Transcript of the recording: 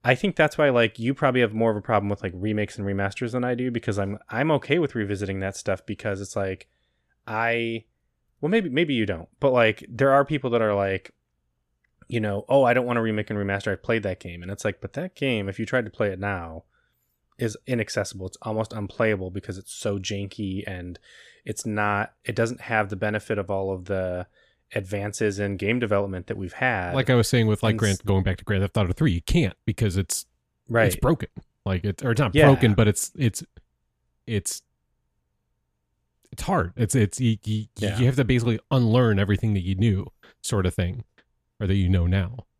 I think that's why like you probably have more of a problem with like remakes and remasters than I do because I'm I'm okay with revisiting that stuff because it's like I well maybe maybe you don't. But like there are people that are like you know, oh, I don't want to remake and remaster. I played that game, and it's like, but that game—if you tried to play it now—is inaccessible. It's almost unplayable because it's so janky, and it's not. It doesn't have the benefit of all of the advances in game development that we've had. Like I was saying with like and Grant going back to Grand Theft Auto Three, you can't because it's right—it's broken. Like it's or it's not yeah. broken, but it's it's it's it's hard. It's it's you, you, yeah. you have to basically unlearn everything that you knew, sort of thing or that you know now